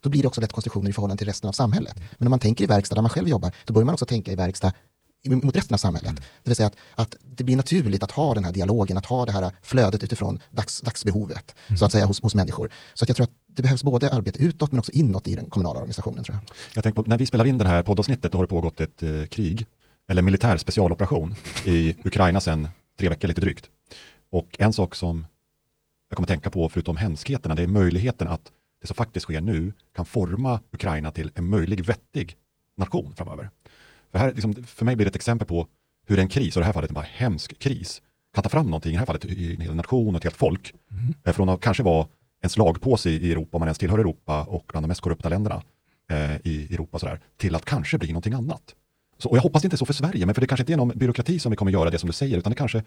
då blir det också lätt konstruktioner i förhållande till resten av samhället. Mm. Men om man tänker i verkstad där man själv jobbar, då börjar man också tänka i verkstad mot resten av samhället. Mm. Det vill säga att, att det blir naturligt att ha den här dialogen, att ha det här flödet utifrån dags, dagsbehovet, mm. så att säga, hos, hos människor. Så att jag tror att det behövs både arbete utåt, men också inåt i den kommunala organisationen, tror jag. jag på, när vi spelar in den här poddavsnittet, då har det pågått ett eh, krig. Eller militär specialoperation i Ukraina sedan tre veckor lite drygt. Och en sak som. Jag kommer tänka på förutom hänskheterna. Det är möjligheten att det som faktiskt sker nu kan forma Ukraina till en möjlig vettig nation framöver. För, här, liksom, för mig blir det ett exempel på. Hur en kris, och i det här fallet en bara hemsk kris, kan ta fram någonting, i det här fallet i en hel nation och ett helt folk, mm. från att kanske vara en slagpåse i Europa, om man ens tillhör Europa och bland de mest korrupta länderna eh, i Europa, sådär, till att kanske bli någonting annat. Så, och Jag hoppas det inte är så för Sverige, men för det kanske inte är genom byråkrati som vi kommer göra det som du säger, utan det kanske